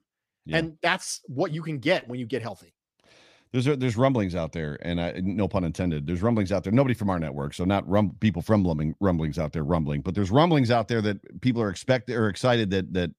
Yeah. And that's what you can get when you get healthy. There's there's rumblings out there, and I, no pun intended. There's rumblings out there. Nobody from our network, so not rum, people from rumblings out there rumbling, but there's rumblings out there that people are expect, excited that that